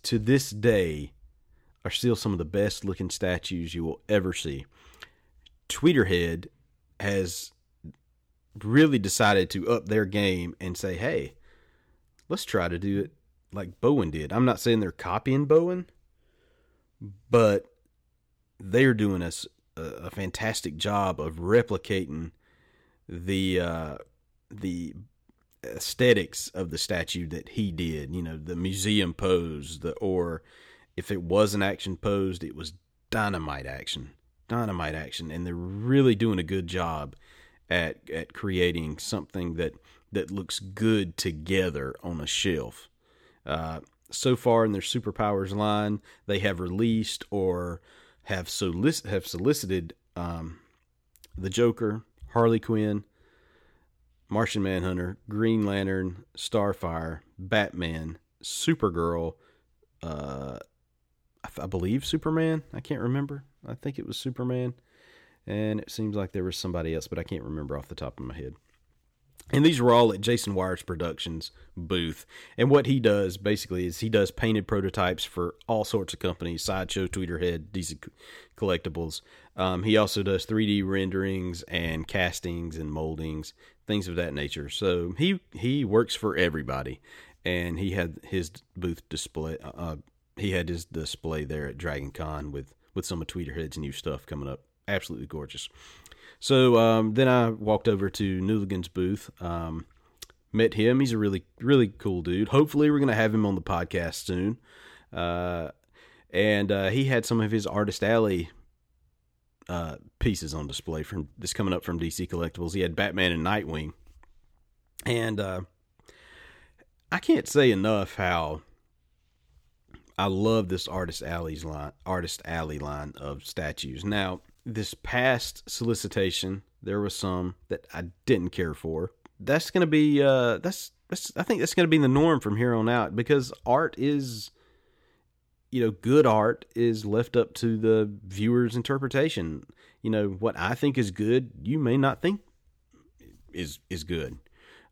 to this day are still some of the best looking statues you will ever see. Tweeterhead has really decided to up their game and say, "Hey, let's try to do it like Bowen did." I'm not saying they're copying Bowen, but they're doing us a, a fantastic job of replicating the uh, the aesthetics of the statue that he did. You know, the museum pose, the or if it was an action posed, it was dynamite action, dynamite action, and they're really doing a good job at at creating something that that looks good together on a shelf. Uh, so far in their Superpowers line, they have released or. Have, solic- have solicited um, the Joker, Harley Quinn, Martian Manhunter, Green Lantern, Starfire, Batman, Supergirl, uh, I, f- I believe Superman. I can't remember. I think it was Superman. And it seems like there was somebody else, but I can't remember off the top of my head. And these were all at Jason Wires Productions booth. And what he does basically is he does painted prototypes for all sorts of companies, Sideshow, Tweeterhead, DC Collectibles. Um, he also does 3D renderings and castings and moldings, things of that nature. So he, he works for everybody. And he had his booth display, uh, he had his display there at Dragon Con with, with some of Tweeterhead's new stuff coming up. Absolutely gorgeous. So um, then I walked over to Newligan's booth. Um, met him. He's a really really cool dude. Hopefully we're gonna have him on the podcast soon. Uh, and uh, he had some of his artist alley uh, pieces on display from this coming up from DC Collectibles. He had Batman and Nightwing. And uh, I can't say enough how I love this artist alley's line artist alley line of statues. Now this past solicitation, there was some that I didn't care for. That's gonna be uh, that's, that's I think that's gonna be the norm from here on out because art is, you know, good art is left up to the viewer's interpretation. You know, what I think is good, you may not think is is good.